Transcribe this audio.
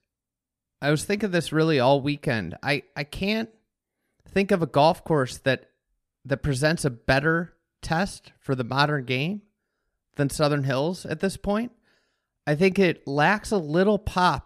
I was thinking this really all weekend. I, I can't think of a golf course that that presents a better test for the modern game than Southern Hills at this point i think it lacks a little